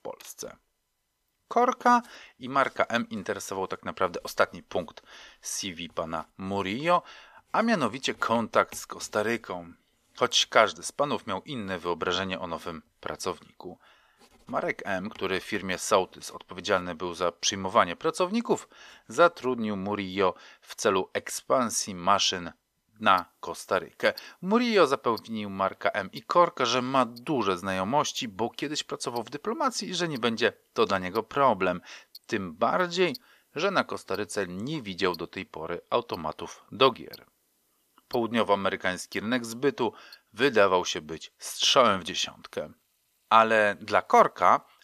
Polsce. Korka i marka M interesował tak naprawdę ostatni punkt CV pana Murillo, a mianowicie kontakt z Kostaryką. Choć każdy z panów miał inne wyobrażenie o nowym pracowniku. Marek M, który w firmie Sautis odpowiedzialny był za przyjmowanie pracowników, zatrudnił Murillo w celu ekspansji maszyn na Kostarykę. Murillo zapewnił marka M i korka, że ma duże znajomości, bo kiedyś pracował w dyplomacji i że nie będzie to dla niego problem, tym bardziej, że na Kostaryce nie widział do tej pory automatów do gier. Południowoamerykański rynek zbytu wydawał się być strzałem w dziesiątkę. Ale dla korka,